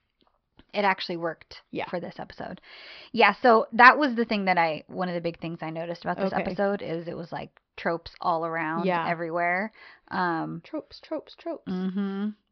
it actually worked yeah. for this episode yeah so that was the thing that i one of the big things i noticed about this okay. episode is it was like tropes all around yeah. everywhere um tropes tropes tropes mm-hmm.